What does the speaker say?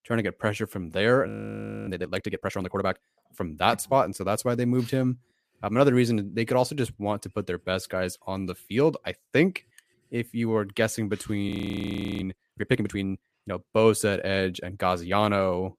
trying to get pressure from there, and they'd they like to get pressure on the quarterback from that spot. And so, that's why they moved him. Um, another reason they could also just want to put their best guys on the field. I think if you were guessing between, if you're picking between, you know, Bosa, at Edge, and Gaziano uh,